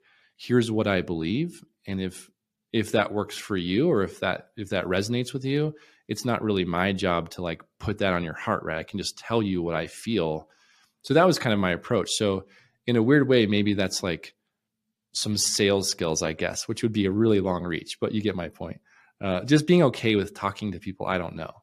here's what i believe and if, if that works for you or if that, if that resonates with you it's not really my job to like put that on your heart right i can just tell you what i feel so that was kind of my approach so in a weird way maybe that's like some sales skills i guess which would be a really long reach but you get my point uh, just being okay with talking to people i don't know